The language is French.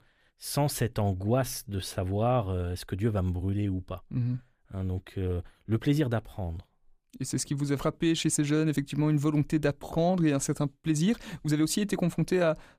sans cette angoisse de savoir euh, est-ce que Dieu va me brûler ou pas. Mmh. Hein, donc euh, le plaisir d'apprendre. Et c'est ce qui vous a frappé chez ces jeunes, effectivement, une volonté d'apprendre et un certain plaisir. Vous avez aussi été confronté à